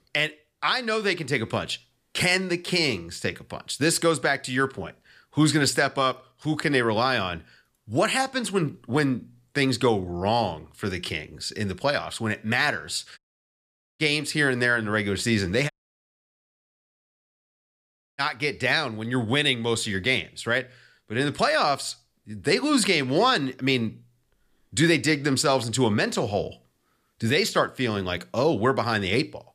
And I know they can take a punch can the kings take a punch this goes back to your point who's going to step up who can they rely on what happens when when things go wrong for the kings in the playoffs when it matters games here and there in the regular season they had not get down when you're winning most of your games right but in the playoffs they lose game one i mean do they dig themselves into a mental hole do they start feeling like oh we're behind the eight ball